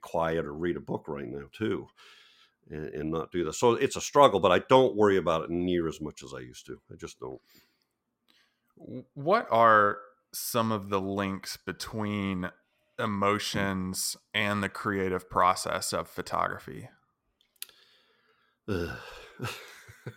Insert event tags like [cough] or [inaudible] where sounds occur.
quiet or read a book right now too and, and not do that. So it's a struggle, but I don't worry about it near as much as I used to. I just don't what are some of the links between emotions mm-hmm. and the creative process of photography? [sighs] [laughs]